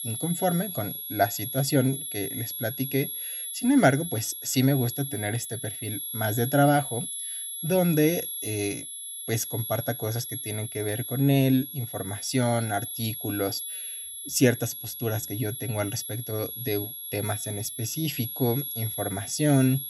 inconforme con la situación que les platiqué. Sin embargo, pues sí me gusta tener este perfil más de trabajo donde eh, pues comparta cosas que tienen que ver con él, información, artículos, ciertas posturas que yo tengo al respecto de temas en específico, información,